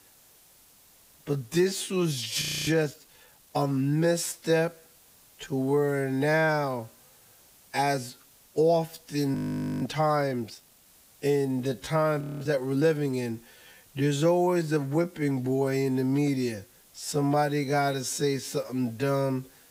But this was just a misstep to where now, as oftentimes in the times that we're living in, there's always a whipping boy in the media. Somebody got to say something dumb.